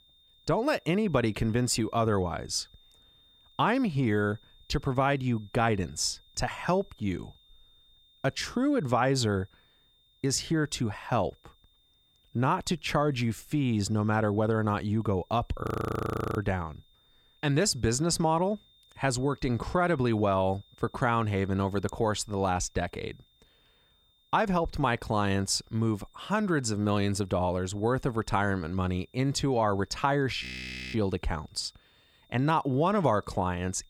Don't let anybody convince you otherwise. I'm here to provide you guidance, to help you. A true advisor is here to help, not to charge you fees no matter whether or not you go up or down. And this business model has worked incredibly well for Crown Haven over the course of the last decade. I've helped my clients move hundreds of millions of dollars worth of retirement money into our Retire Shield accounts. And not one of our clients